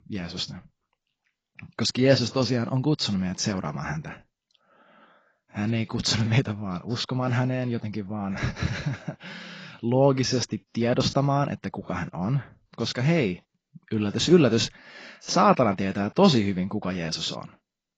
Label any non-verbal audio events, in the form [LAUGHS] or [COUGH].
Jeesusta. Koska Jeesus tosiaan on kutsunut meitä seuraamaan häntä. Hän ei kutsunut meitä vaan uskomaan häneen, jotenkin vaan loogisesti [LAUGHS] tiedostamaan, että kuka hän on. Koska hei, yllätys, yllätys, saatana tietää tosi hyvin, kuka Jeesus on.